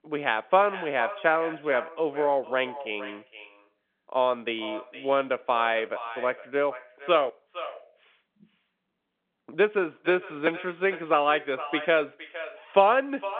We have fun, we have challenge, we have overall ranking on the one to five selector deal. So this is this is interesting because I like this because fun